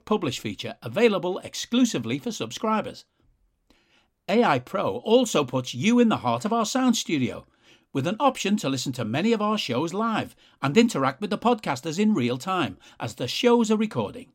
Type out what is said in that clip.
publish feature available exclusively for subscribers. AI Pro also puts you in the heart of our sound studio, with an option to listen to many of our shows live and interact with the podcasters in real time as the shows are recording.